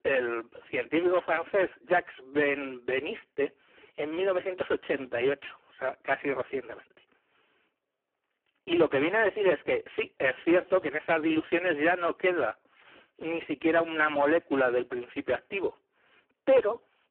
el científico francés Jacques Benveniste en 1988, o sea, casi recientemente. Y lo que viene a decir es que sí, es cierto que en esas diluciones ya no queda ni siquiera una molécula del principio activo, pero